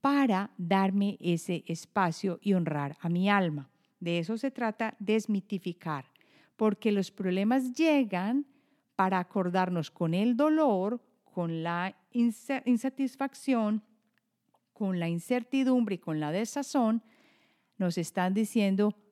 para darme ese espacio y honrar a mi alma. De eso se trata, desmitificar, porque los problemas llegan para acordarnos con el dolor, con la insatisfacción, con la incertidumbre y con la desazón, nos están diciendo,